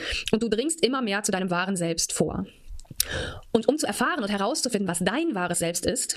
und du dringst immer mehr zu deinem wahren Selbst vor. Und um zu erfahren und herauszufinden, was dein wahres Selbst ist,